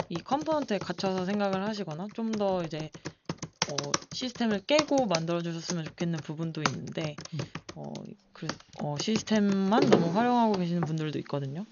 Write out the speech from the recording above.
컴포넌트에 갇혀서 생각을 하시거나, 좀더 이제 어 시스템을 깨고 만들어주셨으면 좋겠는 부분도 있는데, 음. 어, 시스템만 너무 활용하고 계시는 분들도 있거든요.